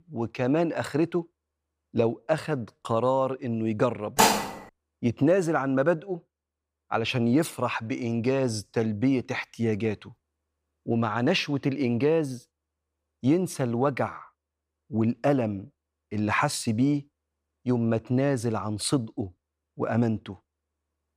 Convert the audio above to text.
وكمان اخرته لو اخذ قرار انه يجرب يتنازل عن مبادئه علشان يفرح بانجاز تلبية احتياجاته ومع نشوة الانجاز ينسى الوجع والالم اللي حس بيه يوم ما تنازل عن صدقه وامانته.